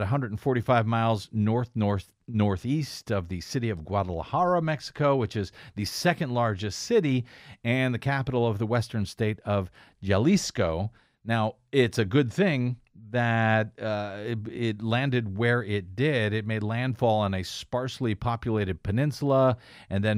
145 miles north, north, northeast of the city of Guadalajara, Mexico, which is the second largest city and the capital of the western state of Jalisco. Now, it's a good thing that uh, it, it landed where it did. It made landfall on a sparsely populated peninsula and then